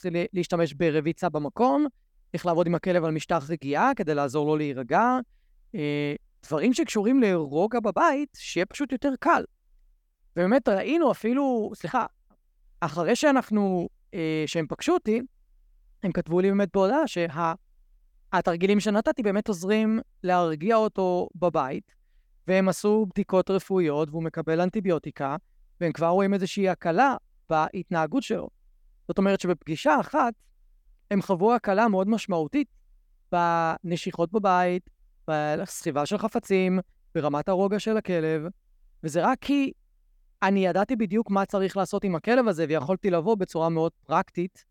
להשתמש ברביצה במקום. צריך לעבוד עם הכלב על משטח רגיעה כדי לעזור לו להירגע. דברים שקשורים לרוגע בבית, שיהיה פשוט יותר קל. ובאמת ראינו אפילו, סליחה, אחרי שאנחנו, שהם פגשו אותי, הם כתבו לי באמת בהודעה שהתרגילים שה- שנתתי באמת עוזרים להרגיע אותו בבית, והם עשו בדיקות רפואיות והוא מקבל אנטיביוטיקה, והם כבר רואים איזושהי הקלה בהתנהגות שלו. זאת אומרת שבפגישה אחת, הם חוו הקלה מאוד משמעותית בנשיכות בבית, בסחיבה של חפצים, ברמת הרוגע של הכלב, וזה רק כי אני ידעתי בדיוק מה צריך לעשות עם הכלב הזה, ויכולתי לבוא בצורה מאוד פרקטית